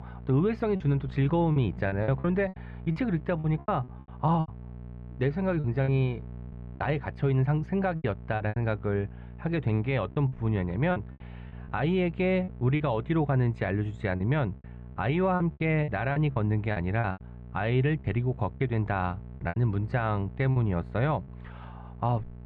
또 의외성이 주는 또 즐거움이 있잖아요. 그런데 이 책을 읽다 보니까 아내 생각이 굉장히 나에 갇혀 있는 생각이었다라는 생각을 하게 된게 어떤 부분이었냐면 아이에게 우리가 어디로 가는지 알려주지 않으면. 아이와 함께 나란히 걷는 게 아니라 아이를 데리고 걷게 된다. 라는 문장 때문이었어요. 아, 그럼